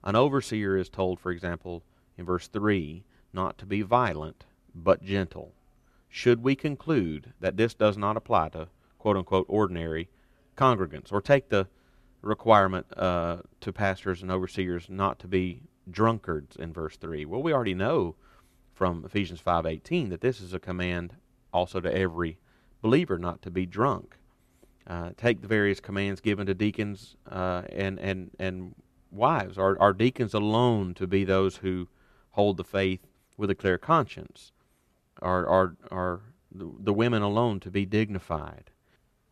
An overseer is told, for example, in verse 3, not to be violent, but gentle. Should we conclude that this does not apply to "quote unquote" ordinary congregants, or take the requirement uh, to pastors and overseers not to be drunkards in verse three? Well, we already know from Ephesians 5:18 that this is a command also to every believer not to be drunk. Uh, take the various commands given to deacons uh, and and and wives. Are are deacons alone to be those who hold the faith with a clear conscience? Are, are are the women alone to be dignified